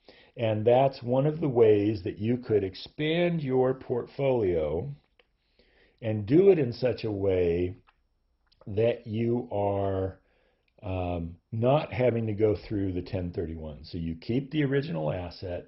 And that's one of the ways that you could expand your portfolio and do it in such a way that you are um, not having to go through the 1031 so you keep the original asset